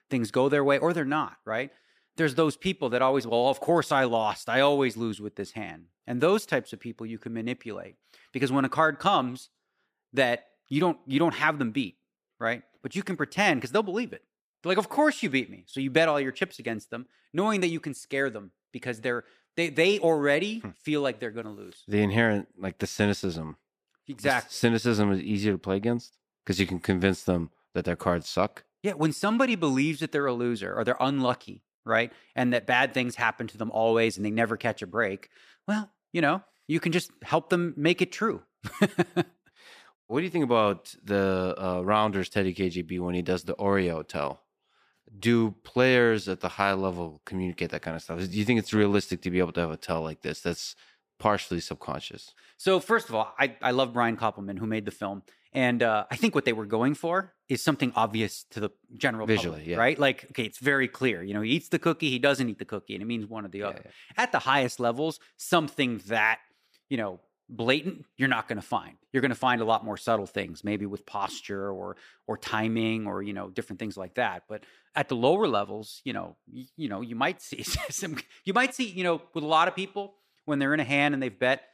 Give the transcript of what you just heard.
things go their way or they're not, right? There's those people that always, well, of course I lost. I always lose with this hand. And those types of people you can manipulate because when a card comes that you don't, you don't have them beat, right? But you can pretend because they'll believe it. Like of course you beat me, so you bet all your chips against them, knowing that you can scare them because they're they, they already feel like they're gonna lose. The inherent like the cynicism, exactly. The cynicism is easier to play against because you can convince them that their cards suck. Yeah, when somebody believes that they're a loser or they're unlucky, right, and that bad things happen to them always and they never catch a break, well, you know, you can just help them make it true. what do you think about the uh, rounders Teddy KGB when he does the Oreo tell? do players at the high level communicate that kind of stuff do you think it's realistic to be able to have a tell like this that's partially subconscious so first of all i, I love brian koppelman who made the film and uh, i think what they were going for is something obvious to the general visually public, yeah. right like okay it's very clear you know he eats the cookie he doesn't eat the cookie and it means one or the yeah, other yeah. at the highest levels something that you know blatant you're not going to find you're going to find a lot more subtle things maybe with posture or or timing or you know different things like that but at the lower levels you know you, you know you might see some you might see you know with a lot of people when they're in a hand and they've bet